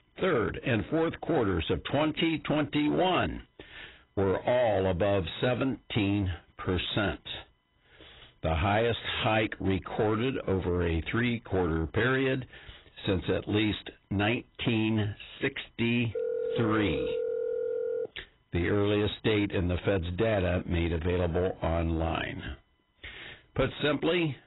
third, and fourth quarters of 2021 were all above 17%. The highest hike recorded over a three quarter period since at least 1963, the earliest date in the Fed's data made available online. Put simply,